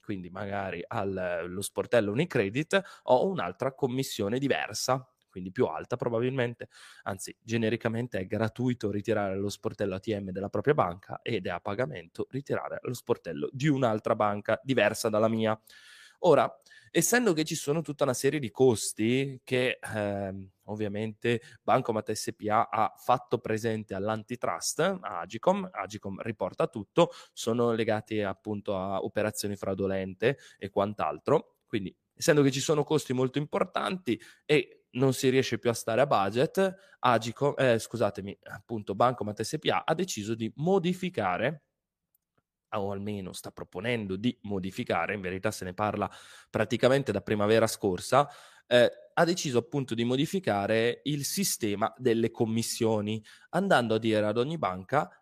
quindi magari allo sportello Unicredit, ho un'altra commissione diversa quindi più alta probabilmente, anzi genericamente è gratuito ritirare lo sportello ATM della propria banca ed è a pagamento ritirare lo sportello di un'altra banca diversa dalla mia. Ora, essendo che ci sono tutta una serie di costi che eh, ovviamente Bancomat SPA ha fatto presente all'antitrust, a AGICOM, AGICOM riporta tutto, sono legati appunto a operazioni fraudolente e quant'altro, quindi essendo che ci sono costi molto importanti e non si riesce più a stare a budget, Agico, eh, scusatemi, appunto Banco Matti SPA ha deciso di modificare, o almeno sta proponendo di modificare, in verità se ne parla praticamente da primavera scorsa, eh, ha deciso appunto di modificare il sistema delle commissioni, andando a dire ad ogni banca,